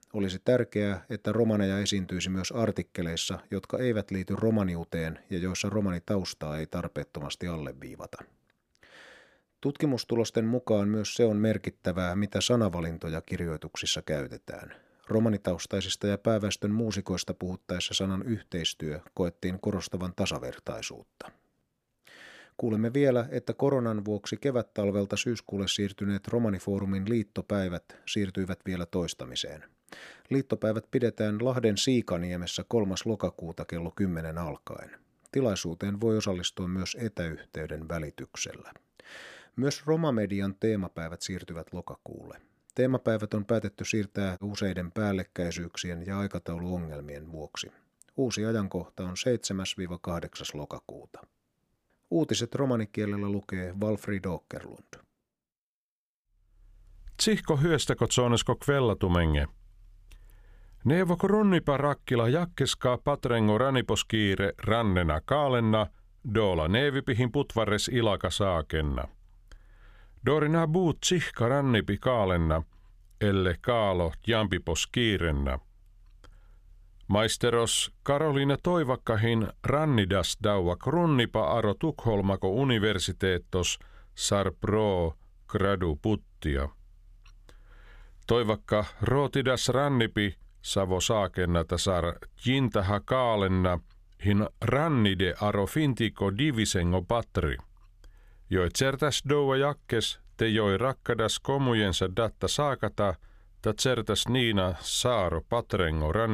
Olisi tärkeää, että romaneja esiintyisi myös artikkeleissa, jotka eivät liity romaniuteen ja joissa romanitaustaa ei tarpeettomasti alleviivata. Tutkimustulosten mukaan myös se on merkittävää, mitä sanavalintoja kirjoituksissa käytetään. Romanitaustaisista ja pääväestön muusikoista puhuttaessa sanan yhteistyö koettiin korostavan tasavertaisuutta. Kuulemme vielä, että koronan vuoksi kevättalvelta syyskuulle siirtyneet Romanifoorumin liittopäivät siirtyivät vielä toistamiseen. Liittopäivät pidetään Lahden Siikaniemessä 3. lokakuuta kello 10 alkaen. Tilaisuuteen voi osallistua myös etäyhteyden välityksellä. Myös Romamedian teemapäivät siirtyvät lokakuulle. Teemapäivät on päätetty siirtää useiden päällekkäisyyksien ja aikatauluongelmien vuoksi. Uusi ajankohta on 7.–8. lokakuuta. Uutiset romanikielellä lukee Walfri Dokkerlund. Tsihko hyöstäko kvellatumenge? Neuvoko runnipa rakkila jakkeskaa patrengo raniposkiire rannena kaalenna, doola nevipihin putvares ilaka saakenna. Dorina buut tsihka rannipi elle kaalo jampiposkiirena. Maisteros Karolina Toivakkahin rannidas daua krunnipa aro Tukholmako universiteettos sar pro gradu puttia. Toivakka rotidas rannipi savo saakennata sar jintaha kaalenna hin rannide aro fintiko divisengo patri. Joit certas doua jakkes te joi rakkadas komujensa datta saakata, ta niina saaro patrengo